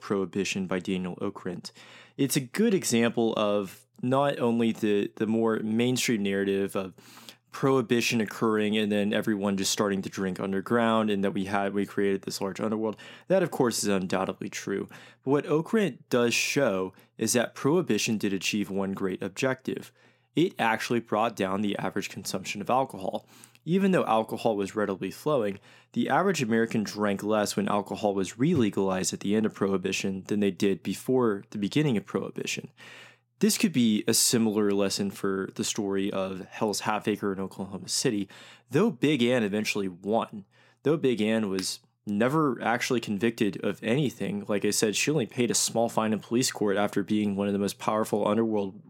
prohibition by Daniel Okrent. It's a good example of not only the the more mainstream narrative of prohibition occurring and then everyone just starting to drink underground and that we had we created this large underworld that of course is undoubtedly true but what oak Ridge does show is that prohibition did achieve one great objective it actually brought down the average consumption of alcohol even though alcohol was readily flowing the average american drank less when alcohol was re-legalized at the end of prohibition than they did before the beginning of prohibition this could be a similar lesson for the story of Hell's Half Acre in Oklahoma City. Though Big Ann eventually won, though Big Ann was never actually convicted of anything, like I said, she only paid a small fine in police court after being one of the most powerful underworld